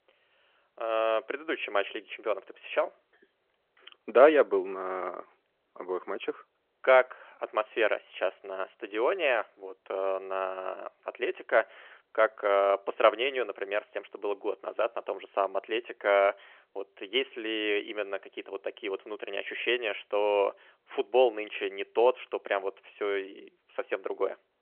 предыдущий матч Лиги чемпионов ты посещал? Да, я был на обоих матчах. Как атмосфера сейчас на стадионе, вот на атлетика? Как по сравнению, например, с тем, что было год назад, на том же самом Атлетике? Вот есть ли именно какие-то вот такие вот внутренние ощущения, что футбол нынче не тот, что прям вот все совсем другое?